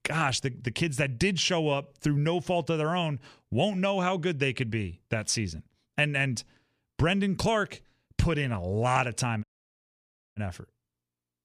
gosh the, the kids that did show up through no fault of their own won't know how good they could be that season and and Brendan Clark put in a lot of time and effort